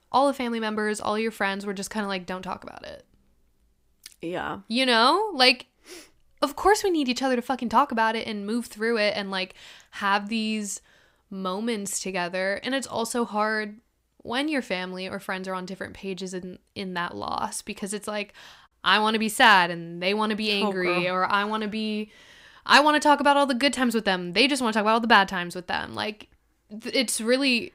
all the family members, all your friends were just kind of like, don't talk about it. Yeah. You know, like, of course we need each other to fucking talk about it and move through it and like have these moments together. And it's also hard when your family or friends are on different pages in, in that loss because it's like, I want to be sad and they want to be angry oh, or I want to be, I want to talk about all the good times with them. They just want to talk about all the bad times with them. Like, it's really